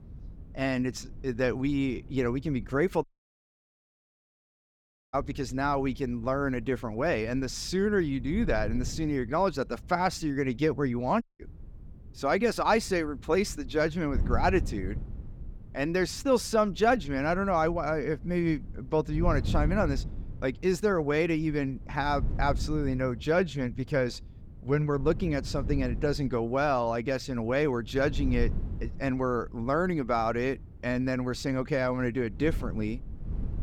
and it's that we you know we can be grateful that out because now we can learn a different way and the sooner you do that and the sooner you acknowledge that the faster you're going to get where you want to so i guess i say replace the judgment with gratitude and there's still some judgment i don't know i if maybe both of you want to chime in on this like, is there a way to even have absolutely no judgment? Because when we're looking at something and it doesn't go well, I guess in a way we're judging it and we're learning about it. And then we're saying, okay, I want to do it differently.